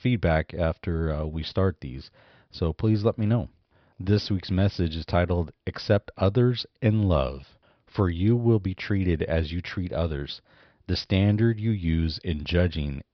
feedback after we start these, so please let me know. This week's message is titled "Accept Others in Love," for you will be treated as you treat others. The standard you use in judging